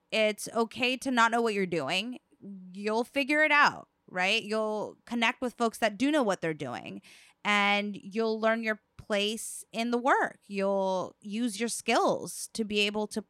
It's okay to not know what you're doing. You'll figure it out, right? You'll connect with folks that do know what they're doing and you'll learn your place in the work. You'll use your skills to be able to